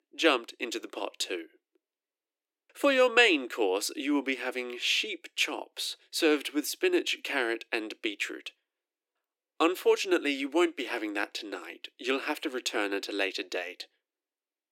jumped into the pot too. For your main course, you will be having sheep chops served with spinach, carrot, and beetroot unfortunately you won't be having that tonight you'll have to return at a later date